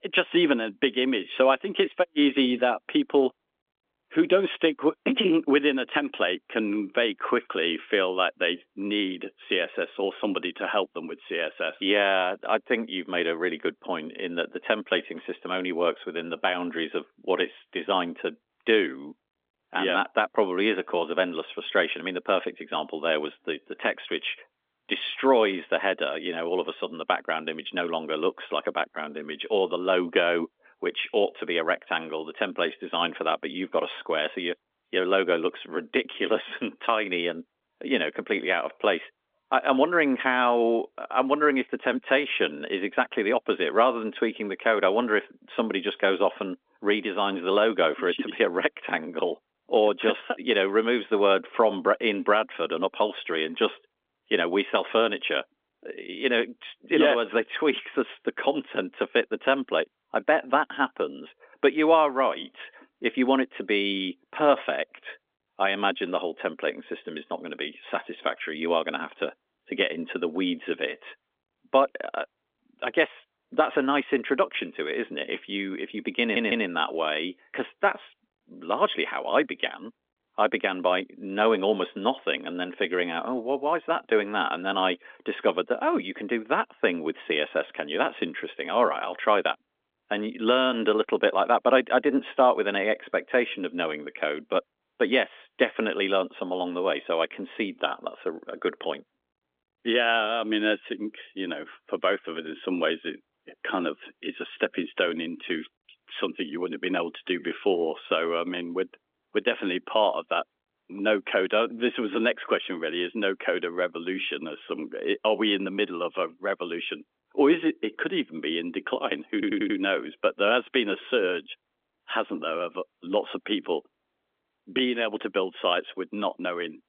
it just even a big image. So I think it's very easy that people. Who don't stick within a template can very quickly feel like they need CSS or somebody to help them with CSS. Yeah, I think you've made a really good point in that the templating system only works within the boundaries of what it's designed to do. And yeah. that, that probably is a cause of endless frustration. I mean, the perfect example there was the, the text, which destroys the header. You know, all of a sudden the background image no longer looks like a background image or the logo. Which ought to be a rectangle. The template's designed for that, but you've got a square, so your your logo looks ridiculous and tiny, and you know, completely out of place. I, I'm wondering how. I'm wondering if the temptation is exactly the opposite. Rather than tweaking the code, I wonder if somebody just goes off and redesigns the logo for it to be a rectangle, or just you know removes the word from Br- in Bradford and upholstery, and just you know, we sell furniture. You know, t- in yeah. other words, they tweak the, the content to fit the template i bet that happens but you are right if you want it to be perfect i imagine the whole templating system is not going to be satisfactory you are going to have to, to get into the weeds of it but uh, i guess that's a nice introduction to it isn't it if you if you begin in that way cuz that's largely how i began i began by knowing almost nothing and then figuring out oh well, why is that doing that and then i discovered that oh you can do that thing with css can you that's interesting all right i'll try that and you learned a little bit like that. But I, I didn't start with any expectation of knowing the code. But, but yes, definitely learned some along the way. So I concede that. That's a, a good point. Yeah. I mean, I think, you know, for both of us, in some ways, it, it kind of is a stepping stone into something you wouldn't have been able to do before. So, I mean, we're definitely part of that no code. Uh, this was the next question really. Is no code a revolution? Or some, are we in the middle of a revolution? Or is it, it could even be in decline, who knows? But there has been a surge, hasn't there, of lots of people being able to build sites with not knowing